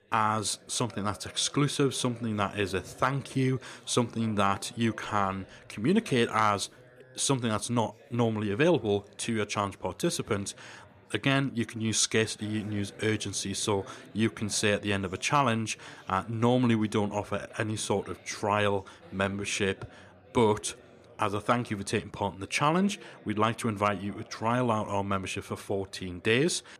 as something that's exclusive something that is a thank you something that you can communicate as something that's not normally available to a challenge participant Again, you can use scarcity, you can use urgency. So you can say at the end of a challenge, uh, normally we don't offer any sort of trial membership, but as a thank you for taking part in the challenge, we'd like to invite you to trial out our membership for 14 days.